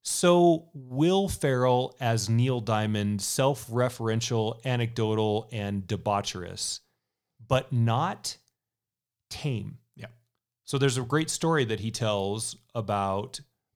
so Will Farrell as Neil Diamond, self-referential, anecdotal, and debaucherous, but not tame. Yeah. So there's a great story that he tells about